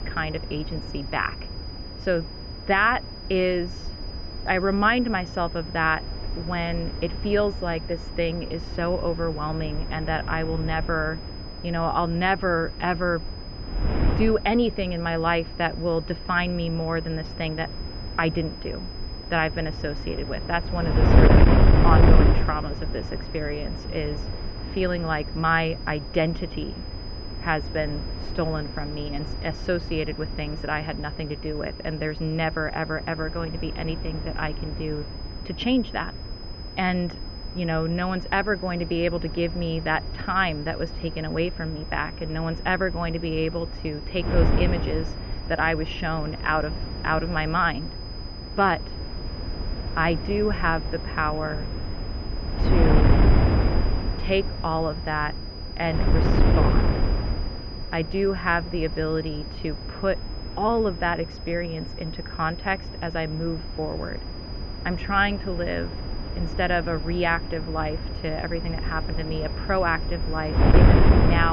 kind of agency back so that is I remind myself of that when it feels like this thing is so overwhelming, and that I will never, you know, I'll never ever do anything in my life that will define me more than this thing that I didn't do, that I've been associated with. That's one of the sort of ongoing traumas of this experience, is feeling like my identity. Has been stolen from me and associated with things that I had nothing to do with. And there's never, ever, ever going to be anything that I can do to change that. And, you know, no one's ever going to be able to give me that time that was taken away from me back. And no one's ever going to be able to take those images that I was shown out of, out of my mind. But I do have the power to take all of that and respond. I do have the ability to put all of that experience into context as I move forward. I'm trying to live instead of a reactive life to everything that happened to me, a proactive life, given